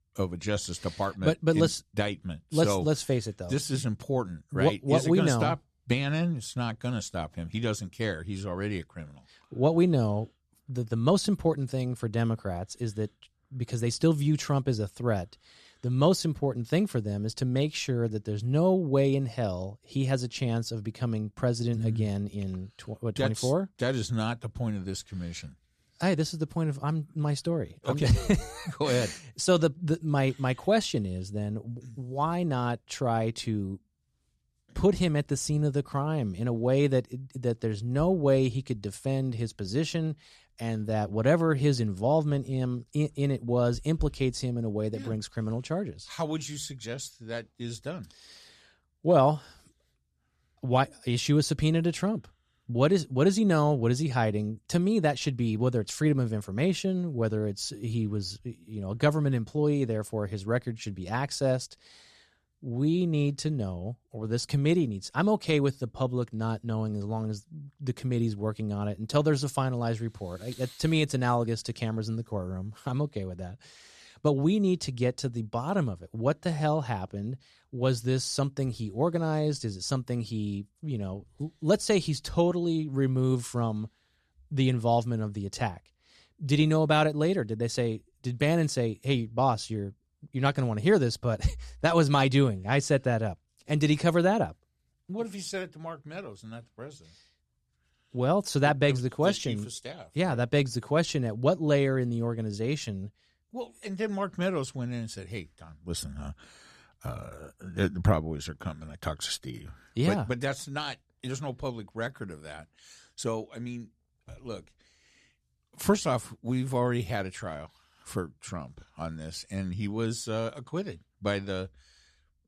of a Justice Department but, but indictment. But let's, so let's, let's face it, though, this is important, right? What, what is it we know, stop Bannon, it's not going to stop him. He doesn't care. He's already a criminal. What we know the the most important thing for Democrats is that. Because they still view Trump as a threat, the most important thing for them is to make sure that there's no way in hell he has a chance of becoming president mm-hmm. again in twenty four. That is not the point of this commission. Hey, this is the point of I'm my story. Okay, go ahead. So the, the my my question is then why not try to. Put him at the scene of the crime in a way that it, that there's no way he could defend his position, and that whatever his involvement in in, in it was implicates him in a way that yeah. brings criminal charges. How would you suggest that, that is done? Well, why issue a subpoena to Trump? What is what does he know? What is he hiding? To me, that should be whether it's freedom of information, whether it's he was you know a government employee, therefore his record should be accessed. We need to know, or this committee needs. I'm okay with the public not knowing as long as the committee's working on it until there's a finalized report. I, to me, it's analogous to cameras in the courtroom. I'm okay with that. But we need to get to the bottom of it. What the hell happened? Was this something he organized? Is it something he, you know, let's say he's totally removed from the involvement of the attack? Did he know about it later? Did they say, did Bannon say, hey, boss, you're. You're not going to want to hear this, but that was my doing. I set that up. And did he cover that up? What if he said it to Mark Meadows and not the president? Well, so that begs the question. Of staff, yeah, right? that begs the question at what layer in the organization. Well, and then Mark Meadows went in and said, hey, Don, listen, huh? Uh, the the problems are coming. I talked to Steve. Yeah. But, but that's not, there's no public record of that. So, I mean, look, first off, we've already had a trial for Trump on this. And he was uh, acquitted by